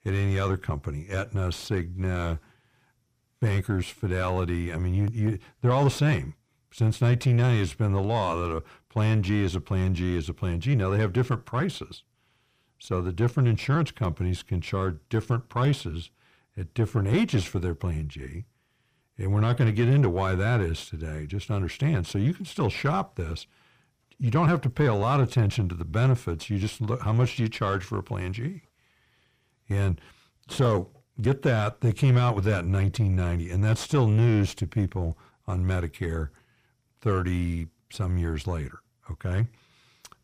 at any other company Aetna, Cigna, Bankers, Fidelity. I mean, you, you, they're all the same. Since 1990, it's been the law that a Plan G is a Plan G is a Plan G. Now they have different prices. So the different insurance companies can charge different prices at different ages for their plan g and we're not going to get into why that is today just understand so you can still shop this you don't have to pay a lot of attention to the benefits you just look how much do you charge for a plan g and so get that they came out with that in 1990 and that's still news to people on medicare 30 some years later okay